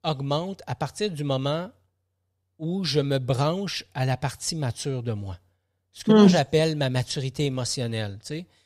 augmente à partir du moment où je me branche à la partie mature de moi. Ce que mmh. moi j'appelle ma maturité émotionnelle. Tu sais.